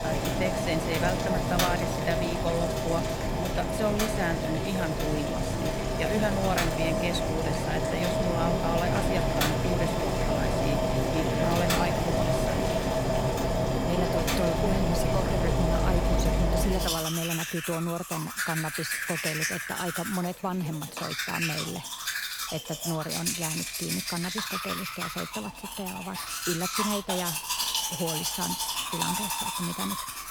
tai itekseen. Se ei välttämättä vaadi sitä viikonloppua, mutta se on lisääntynyt ihan huimasti. Ja yhä nuorempien keskuudessa, että jos mulla alkaa olla asiakkaana kuudesluokkalaisia, niin mä olen aika huolissani. Meillä tuolla, tuolla puhelimessa kohderyhmänä aikuiset, mutta sillä tavalla meillä näkyy tuo nuorten kannabiskokeilut, että aika monet vanhemmat soittaa meille, että nuori on jäänyt kiinni kannabiskokeilusta ja soittavat sitten ja ovat yllättyneitä ja huolissaan tilanteessa, että mitä nyt.